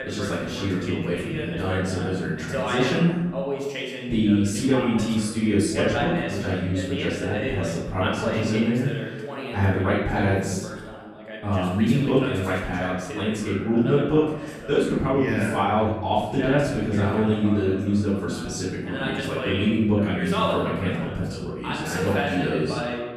it's just like a sheet or two away from being done so those are in transition the CWT studio sketchbook which i use for just that it has some product sketches in there i have the right pads uh, meeting book and the right pads landscape ruled notebook those could probably be filed off the desk because i only use, the, use them for specific reviews like the meeting book i'm using for mechanical pencil reviews and i don't do those